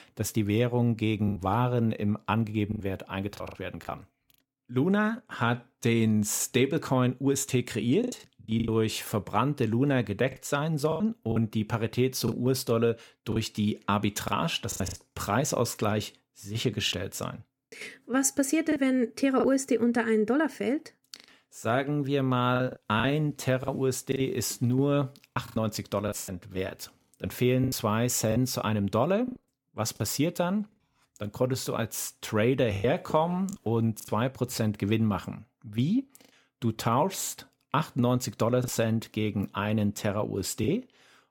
dass die Währung gegen Waren im angegebenen Wert eingetauscht werden kann. Luna hat den Stablecoin-UST kreiert. Die durch verbrannte Luna gedeckt sein sollen und die Parität zum US-Dollar durch die Arbitrage, das heißt Preisausgleich, sichergestellt sein. Was passierte, wenn Terra USD unter einen Dollar fällt? Sagen wir mal, ein Terra USD ist nur 98 Dollar Cent wert. Dann fehlen zwei Cent zu einem Dollar. Was passiert dann? Dann konntest du als Trader herkommen und 2% Gewinn machen. Wie? Du tauschst. 98 Dollar Cent gegen einen Terra-USD